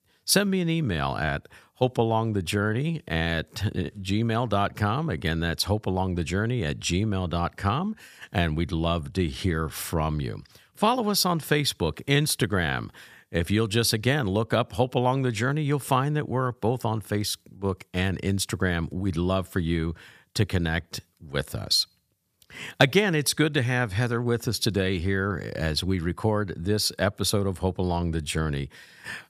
Send me an email at hopealongthejourney at gmail.com. Again, that's hopealongthejourney at gmail.com. And we'd love to hear from you. Follow us on Facebook, Instagram, if you'll just again look up, hope along the journey, you'll find that we're both on Facebook and Instagram. We'd love for you to connect with us. Again, it's good to have Heather with us today here as we record this episode of Hope Along the Journey.